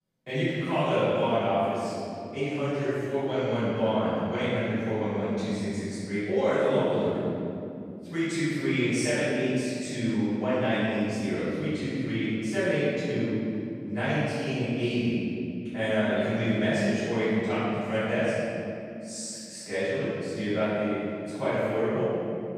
and you can call the bond office. 800-411-BOND, one 800-411-2663 or the local number 323-782-1980, 323-782-1980. And uh, you can leave a message or you can talk with the front desk, s- schedule it, see about the it's quite affordable.